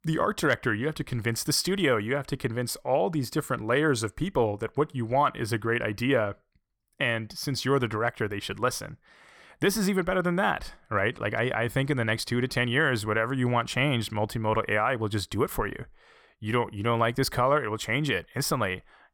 The art director, you have to convince the studio. You have to convince all these different layers of people that what you want is a great idea, and since you're the director, they should listen. This is even better than that, right? Like I, I think in the next two to ten years, whatever you want changed, multimodal AI will just do it for you. You don't, you don't like this color? It will change it instantly.